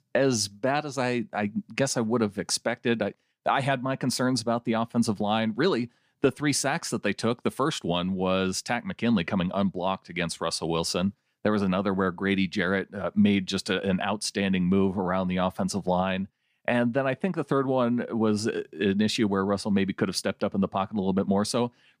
as bad as I, I guess I would have expected. I, I had my concerns about the offensive line. Really, the three sacks that they took the first one was Tack McKinley coming unblocked against Russell Wilson, there was another where Grady Jarrett uh, made just a, an outstanding move around the offensive line. And then I think the third one was an issue where Russell maybe could have stepped up in the pocket a little bit more. So,